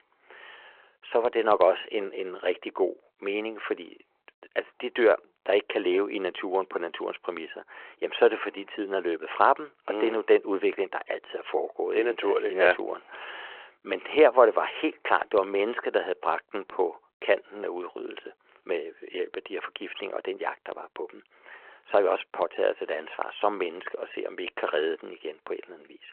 Så var det nok også en, en rigtig god mening, fordi altså de dør, der ikke kan leve i naturen på naturens præmisser, jamen så er det fordi tiden er løbet fra dem, og mm. det er nu den udvikling, der altid har foregået det er naturlig, i naturen. Ja. Men her hvor det var helt klart, det var mennesker, der havde bragt den på kanten af udryddelse, med hjælp af de her forgiftninger og den jagt, der var på dem så har vi også påtaget et ansvar som menneske og se, om vi ikke kan redde den igen på en eller anden vis.